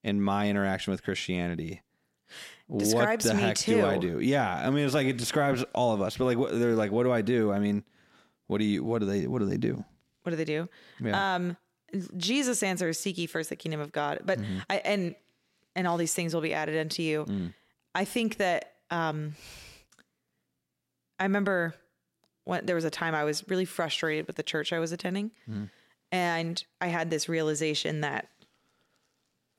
and in my interaction with Christianity. Describes what the me heck too. do I do? Yeah. I mean, it's like it describes all of us, but like they're like, what do I do? I mean. What do you, what do they, what do they do? What do they do? Yeah. Um, Jesus answers, seek ye first the kingdom of God. But mm-hmm. I, and, and all these things will be added into you. Mm. I think that, um, I remember when there was a time I was really frustrated with the church I was attending mm. and I had this realization that